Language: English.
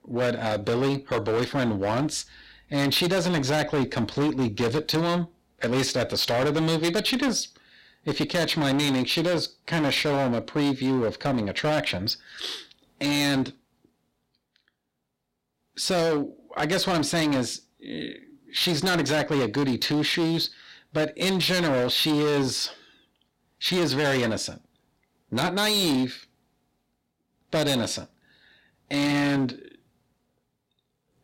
what uh, Billy, her boyfriend, wants, and she doesn't exactly completely give it to him, at least at the start of the movie. But she does, if you catch my meaning, she does kind of show him a preview of coming attractions, and so I guess what I'm saying is she's not exactly a goody-two-shoes, but in general, she is. She is very innocent, not naive, but innocent. And